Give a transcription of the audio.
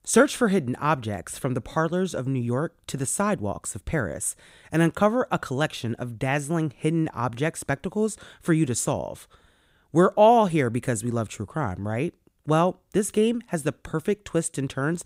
Search for hidden objects from the parlors of New York to the sidewalks of Paris and uncover a collection of dazzling hidden object spectacles for you to solve. We're all here because we love true crime, right? Well, this game has the perfect twists and turns